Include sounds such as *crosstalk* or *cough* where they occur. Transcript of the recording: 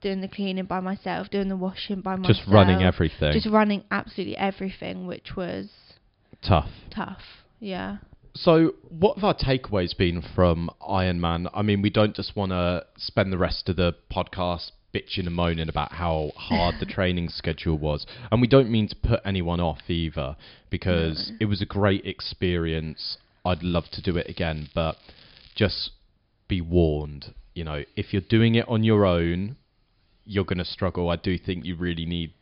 doing the cleaning by myself, doing the washing by just myself. Just running everything. Just running absolutely everything, which was tough. Tough, yeah. So, what have our takeaways been from Iron Man? I mean, we don't just want to spend the rest of the podcast. Bitching and moaning about how hard the *laughs* training schedule was. And we don't mean to put anyone off either because no. it was a great experience. I'd love to do it again, but just be warned. You know, if you're doing it on your own, you're going to struggle. I do think you really need